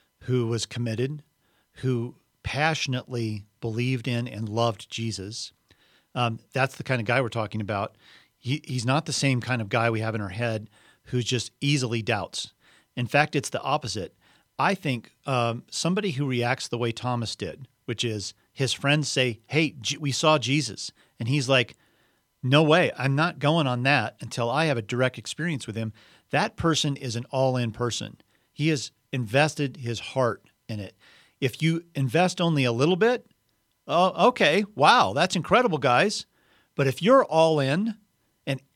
who was committed, who passionately. Believed in and loved Jesus. Um, that's the kind of guy we're talking about. He, he's not the same kind of guy we have in our head who just easily doubts. In fact, it's the opposite. I think um, somebody who reacts the way Thomas did, which is his friends say, Hey, J- we saw Jesus. And he's like, No way. I'm not going on that until I have a direct experience with him. That person is an all in person. He has invested his heart in it. If you invest only a little bit, Oh okay, wow, that's incredible guys. But if you're all in and